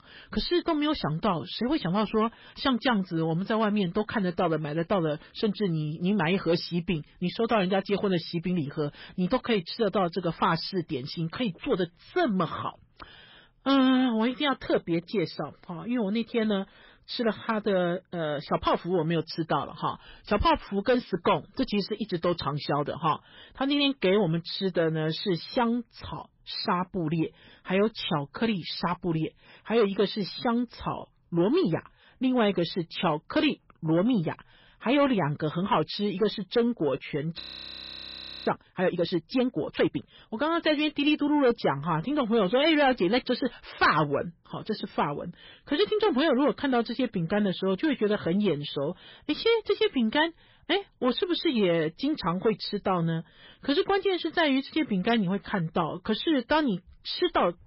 。可是都没有想到，谁会想到说，像这样子，我们在外面都看得到的、买得到的，甚至你你买一盒喜饼，你收到人家结婚的喜饼礼盒，你都可以吃得到这个法式点心，可以做的这么好。嗯、呃，我一定要特别介绍哈、哦，因为我那天呢。吃了他的呃小泡芙，我没有吃到了哈。小泡芙跟 scone，这其实一直都畅销的哈。他那天给我们吃的呢是香草沙布列，还有巧克力沙布列，还有一个是香草罗密亚，另外一个是巧克力罗密亚。还有两个很好吃，一个是榛果权杖，还有一个是坚果脆饼。我刚刚在这边嘀哩嘟噜的讲哈，听众朋友说，哎，瑞老姐，那就是发纹，好，这是发纹。可是听众朋友如果看到这些饼干的时候，就会觉得很眼熟。哎，些这些饼干，哎，我是不是也经常会吃到呢？可是关键是在于这些饼干你会看到，可是当你吃到